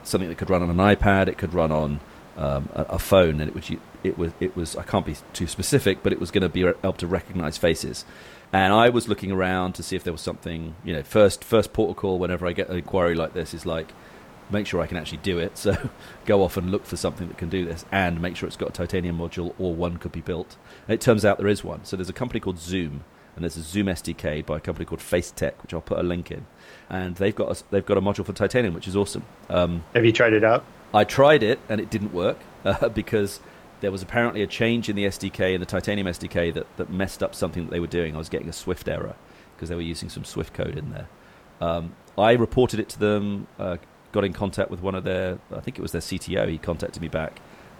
something that could run on an iPad. It could run on um, a phone, and it would. It was. It was. I can't be too specific, but it was going to be able to recognise faces. And I was looking around to see if there was something. You know, first first portal call. Whenever I get an inquiry like this, is like. Make sure I can actually do it. So go off and look for something that can do this, and make sure it's got a titanium module, or one could be built. And it turns out there is one. So there's a company called Zoom, and there's a Zoom SDK by a company called FaceTech, which I'll put a link in. And they've got a, they've got a module for titanium, which is awesome. Um, Have you tried it out? I tried it, and it didn't work uh, because there was apparently a change in the SDK and the titanium SDK that, that messed up something that they were doing. I was getting a Swift error because they were using some Swift code in there. Um, I reported it to them. Uh, Got in contact with one of their. I think it was their CTO. He contacted me back,